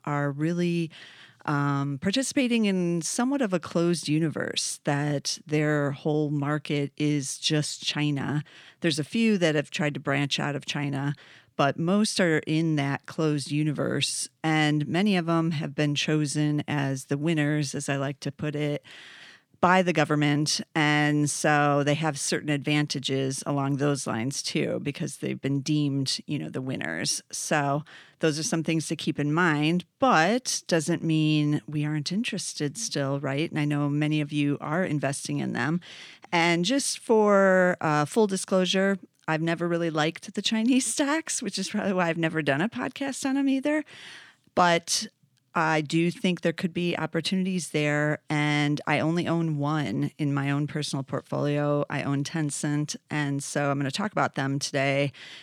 are really um, participating in somewhat of a closed universe that their whole market is just China. There's a few that have tried to branch out of China, but most are in that closed universe. And many of them have been chosen as the winners, as I like to put it, by the government. And and so they have certain advantages along those lines too because they've been deemed you know the winners so those are some things to keep in mind but doesn't mean we aren't interested still right and i know many of you are investing in them and just for uh, full disclosure i've never really liked the chinese stocks which is probably why i've never done a podcast on them either but I do think there could be opportunities there, and I only own one in my own personal portfolio. I own Tencent, and so I'm going to talk about them today,